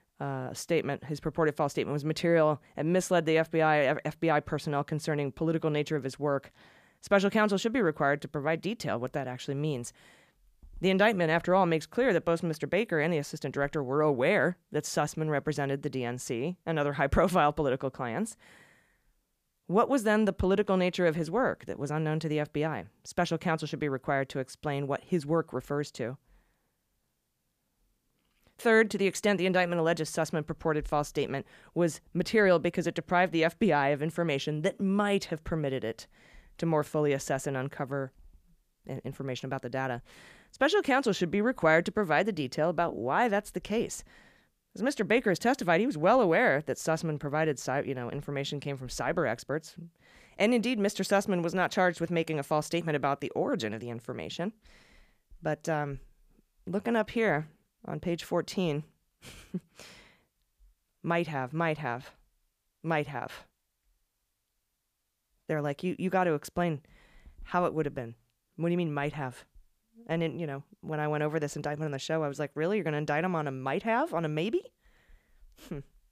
uh, statement his purported false statement was material and misled the FBI FBI personnel concerning political nature of his work, special counsel should be required to provide detail what that actually means the indictment, after all, makes clear that both mr. baker and the assistant director were aware that sussman represented the dnc and other high-profile political clients. what was then the political nature of his work that was unknown to the fbi? special counsel should be required to explain what his work refers to. third, to the extent the indictment alleges sussman purported false statement was material because it deprived the fbi of information that might have permitted it to more fully assess and uncover information about the data. Special counsel should be required to provide the detail about why that's the case. As Mr. Baker has testified, he was well aware that Sussman provided, cy- you know, information came from cyber experts. And indeed, Mr. Sussman was not charged with making a false statement about the origin of the information. But um, looking up here on page 14, might have, might have, might have. They're like, you, you got to explain how it would have been. What do you mean might have? And in, you know, when I went over this indictment on the show, I was like, "Really, you're going to indict him on a might-have, on a maybe?"